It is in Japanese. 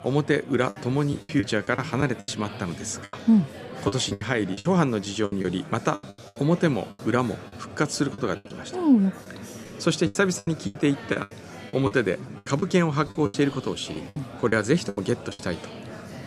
表裏ともにフューチャーから離れてしまったのですが、うん、今年に入り諸藩の事情によりまた表も裏も復活することができました,、うん、たそして久々に聞いていった表で株券を発行していることを知り、うん、これは是非ともゲットしたいと。